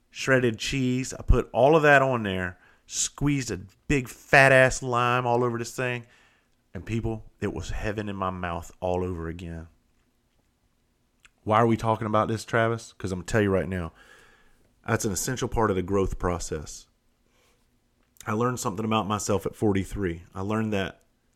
shredded cheese. I put all of that on there, squeezed a big fat ass lime all over this thing, and people, it was heaven in my mouth all over again. Why are we talking about this, Travis? Because I'm going to tell you right now, that's an essential part of the growth process. I learned something about myself at 43. I learned that.